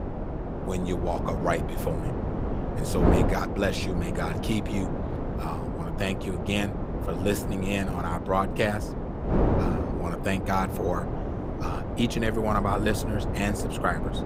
when you walk up right before him. And so may God bless you. May God keep you. I uh, want to thank you again for listening in on our broadcast. I uh, want to thank God for uh, each and every one of our listeners and subscribers.